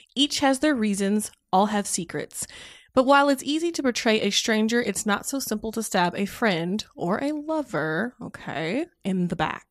Each has their reasons, all have secrets. But while it's easy to portray a stranger, it's not so simple to stab a friend or a lover, okay, in the